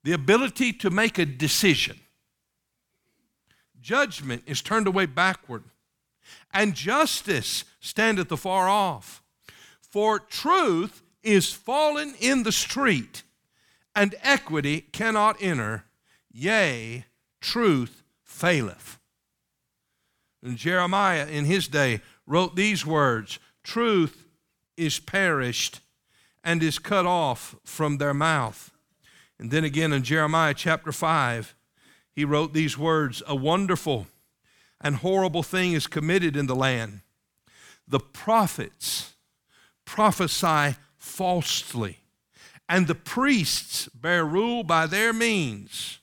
the ability to make a decision, Judgment is turned away backward, and justice standeth afar off. For truth is fallen in the street, and equity cannot enter. Yea, truth faileth. And Jeremiah, in his day, wrote these words Truth is perished and is cut off from their mouth. And then again in Jeremiah chapter 5 he wrote these words a wonderful and horrible thing is committed in the land the prophets prophesy falsely and the priests bear rule by their means